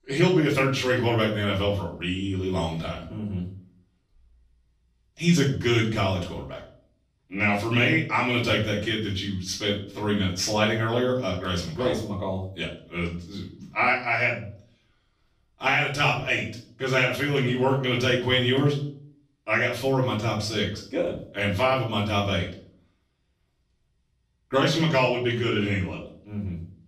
he'll be a third string quarterback in the NFL for a really long time mm-hmm He's a good college quarterback. Now, for me, I'm going to take that kid that you spent three minutes sliding earlier, uh, Grayson McCall. Grayson McCall, yeah. Uh, I, I had, I had a top eight because I had a feeling you weren't going to take Quinn yours. I got four of my top six, good, and five of my top eight. Grayson McCall would be good at any level.